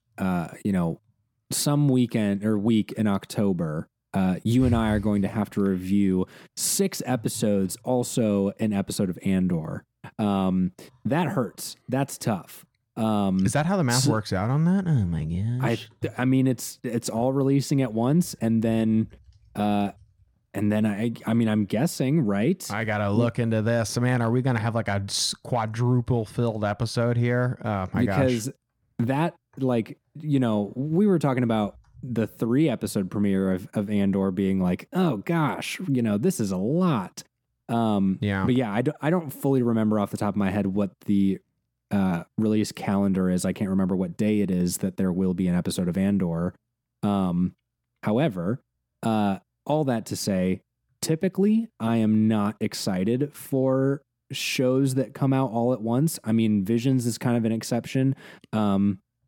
uh, you know, some weekend or week in October, uh, you and I are going to have to review six episodes, also an episode of Andor. Um, that hurts. That's tough. Um, Is that how the math so, works out on that? Oh my gosh. I, I mean, it's it's all releasing at once, and then. Uh, and then I—I I mean, I'm guessing, right? I gotta look we, into this, man. Are we gonna have like a quadruple-filled episode here? Oh my because gosh! Because that, like, you know, we were talking about the three-episode premiere of of Andor being like, oh gosh, you know, this is a lot. Um, yeah, but yeah, I—I don't, I don't fully remember off the top of my head what the uh release calendar is. I can't remember what day it is that there will be an episode of Andor. Um, however uh all that to say typically i am not excited for shows that come out all at once i mean visions is kind of an exception um